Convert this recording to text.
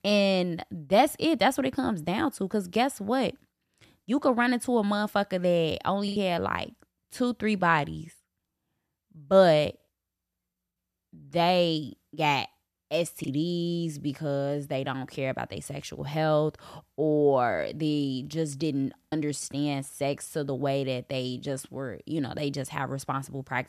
And that's it. That's what it comes down to. Because guess what? You could run into a motherfucker that only had like two, three bodies, but they got. STDs because they don't care about their sexual health or they just didn't understand sex to so the way that they just were, you know, they just have responsible